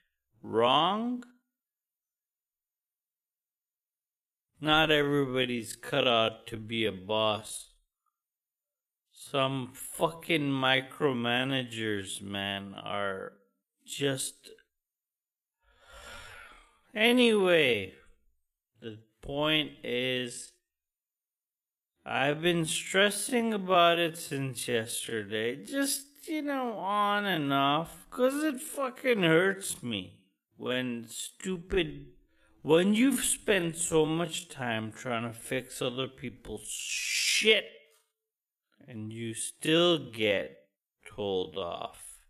wrong? Not everybody's cut out to be a boss. Some fucking micromanagers, man, are just. Anyway, the point is, I've been stressing about it since yesterday. Just, you know, on and off because it fucking hurts me when stupid. When you've spent so much time trying to fix other people's shit and you still get told off.